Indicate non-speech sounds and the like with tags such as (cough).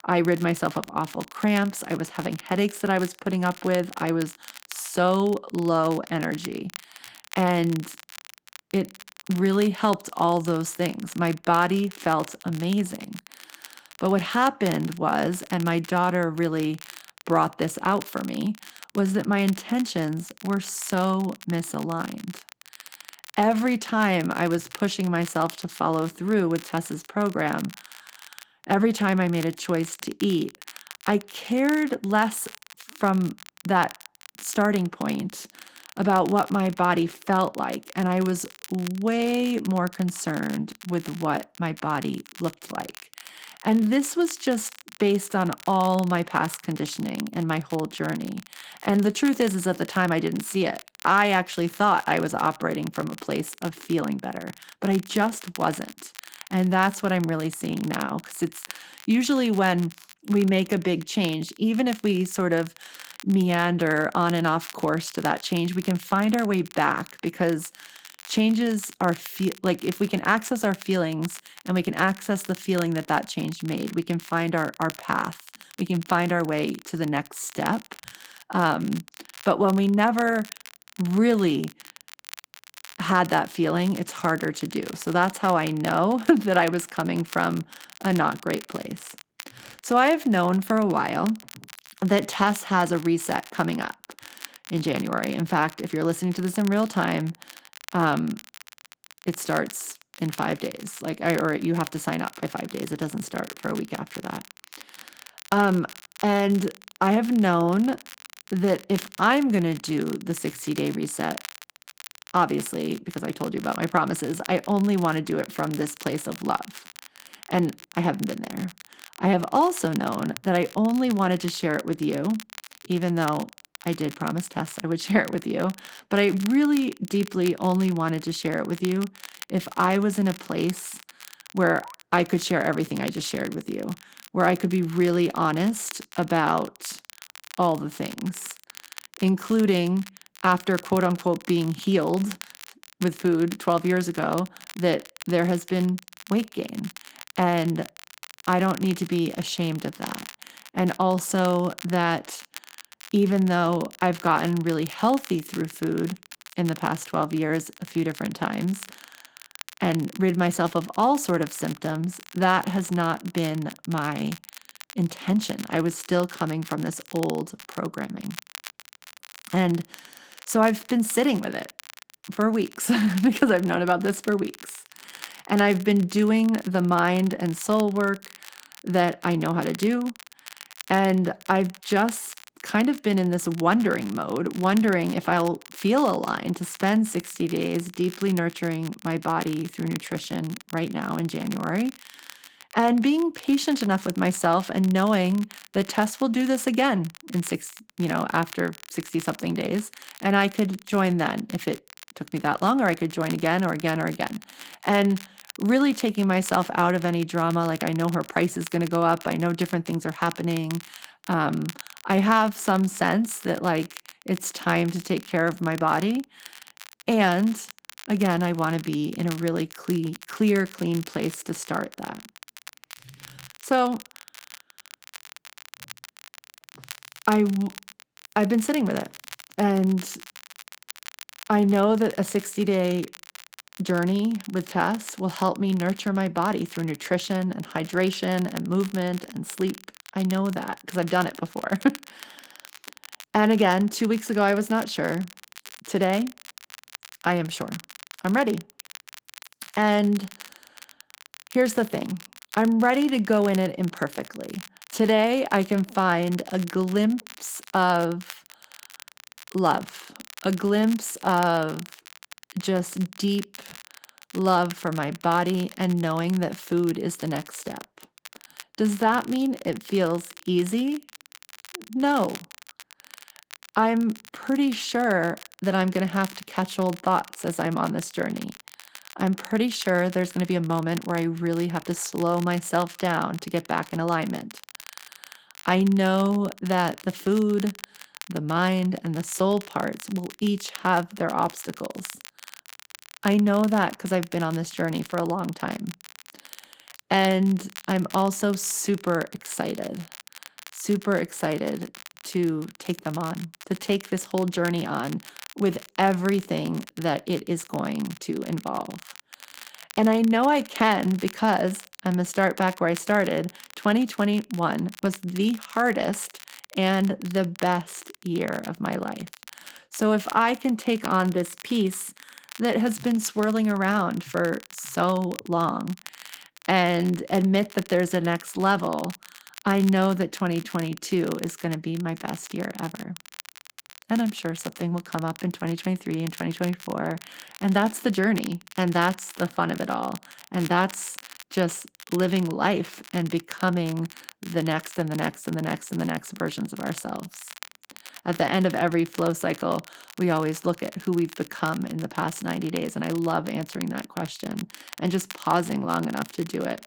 I rid myself of awful cramps. I was having headaches that I was putting up with. I was so low energy. And it really helped all those things my body felt amazing but what happened was and my daughter really brought this out for me was that my intentions were so misaligned every time i was pushing myself to follow through with tessa's program every time i made a choice to eat i cared less from that starting point about what my body felt like and i was Way more concerned with what my body looked like, and this was just based on all my past conditioning and my whole journey. And the truth is, is at the time I didn't see it. I actually thought I was operating from a place of feeling better, but I just wasn't. And that's what I'm really seeing now. Because it's usually when we make a big change, even if we sort of meander on and off course to that change, we can find our way back because. Changes our feel like if we can access our feelings and we can access the feeling that that change made, we can find our, our path, we can find our way to the next step. Um, but when we never really had that feeling, it's harder to do. So that's how I know (laughs) that I was coming from a not great place. So I have known for a while that Tess has a reset coming up in January. In fact, if you're listening to this in real time, um it starts in 5 days. Like I or you have to sign up by 5 days. It doesn't start for a week after that. Um and I have known that if I'm going to do the 60-day reset obviously because I told you about my promises, I only want to do it from this place of love and I haven't been there. I have also known that I only wanted to share it with you even though I did promise Tess I would share it with you, but I really deeply only wanted to share it with you if I was in a place where I could share everything I just shared with you, where I could be really honest about all the things, including after quote unquote being healed with food 12 years ago, that there has been weight gain. And I don't need to be ashamed of that. And also that even though i've gotten really healthy through food in the past 12 years a few different times and rid myself of all sort of symptoms that has not been my intention i was still coming from this old programming and so i've been sitting with it for weeks (laughs) because i've known about this for weeks and i've been doing the mind and soul work that i know how to do and i've just Kind of been in this wondering mode, wondering if I'll feel aligned to spend 60 days deeply nurturing my body through nutrition right now in January. And being patient enough with myself and knowing that Tess will do this again in six, you know, after 60 something days. And I could join then if it took me that long, or I could join again or again or again. And really taking myself out of any drama. Like I know her price is going to go up, I know different things are happening. Um, i have some sense that like it's time to take care of my body and again i want to be in a really cle- clear clean place to start that so I w- i've been sitting with it and i know that a 60-day journey with tess will help me nurture my body through nutrition and hydration and movement and sleep I know that because I've done it before. (laughs) and again, two weeks ago, I was not sure. Today, I am sure. I'm ready. And here's the thing I'm ready to go in it imperfectly. Today, I can find a glimpse of love, a glimpse of just deep love for my body and knowing that food is the next step. Does that mean it feels easy? No. I'm pretty sure that I'm going to have to catch old thoughts as I'm on this journey. I'm pretty sure there's going to be a moment where I really have to slow myself down to get back in alignment. I know that the food, the mind, and the soul parts will each have their obstacles. I know that because I've been on this journey for a long time and i'm also super excited super excited to take them on to take this whole journey on with everything that it is going to involve and i know i can because i'm a start back where i started 2021 was the hardest and the best year of my life so if i can take on this piece that has been swirling around for so long and admit that there's a next level, I know that 2022 is gonna be my best year ever. And I'm sure something will come up in 2023 and 2024. And that's the journey. And that's the fun of it all. And that's just living life and becoming the next and the next and the next and the next versions of ourselves. At the end of every flow cycle, we always look at who we've become in the past 90 days. And I love answering that question and just pausing long enough to do it.